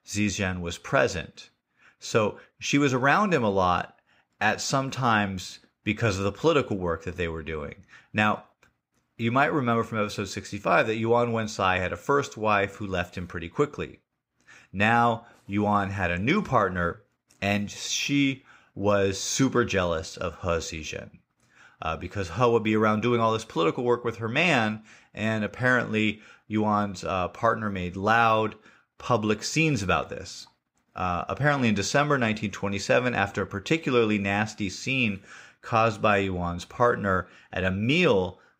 Zijian was present. So she was around him a lot at some times because of the political work that they were doing. Now, you might remember from episode 65 that yuan wencai had a first wife who left him pretty quickly now yuan had a new partner and she was super jealous of hu xijin uh, because hu would be around doing all this political work with her man and apparently yuan's uh, partner made loud public scenes about this uh, apparently in december 1927 after a particularly nasty scene caused by yuan's partner at a meal